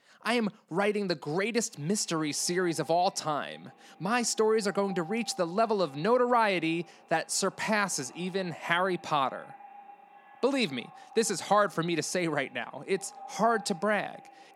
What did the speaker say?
I am writing the greatest mystery series of all time. My stories are going to reach the level of notoriety that surpasses even Harry Potter. Believe me, this is hard for me to say right now. It's hard to brag.